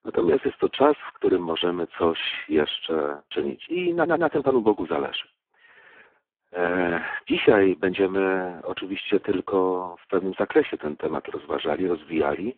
Natomiast jest to czas, w którym możemy coś jeszcze czynić, i na tym Panu Bogu zależy. Dzisiaj będziemy oczywiście tylko w pewnym zakresie ten temat rozważali, rozwijali.